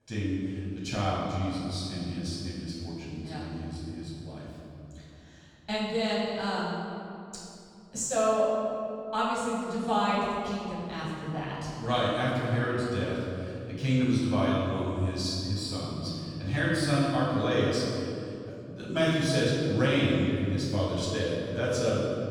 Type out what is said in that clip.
the child Jesus in mm-hmm. his in his fortunes yeah. and in his his life. And then, um, so. Obviously, to divide the kingdom after that, right after Herod's death, the kingdom is divided among his, his sons. Mm-hmm. And Herod's son Archelaus, Matthew says, reigned in his father's stead. That's um,